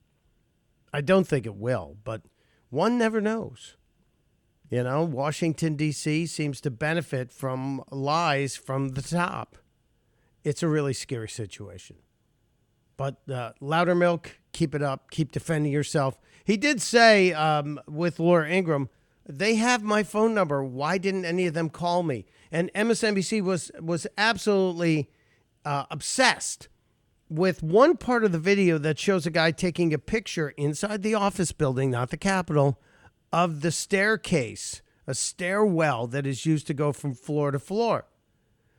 I don't think it will, but one never knows. You know, Washington, D.C. seems to benefit from lies from the top. It's a really scary situation. But uh, Loudermilk, keep it up. Keep defending yourself. He did say um, with Laura Ingram, they have my phone number. Why didn't any of them call me? And MSNBC was was absolutely uh, obsessed with one part of the video that shows a guy taking a picture inside the office building, not the Capitol, of the staircase, a stairwell that is used to go from floor to floor.